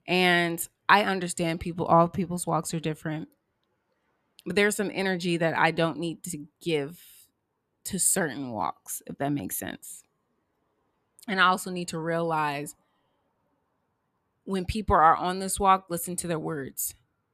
and I understand people, all people's walks are different. But there's some energy that I don't need to give to certain walks, if that makes sense. And I also need to realize when people are on this walk, listen to their words.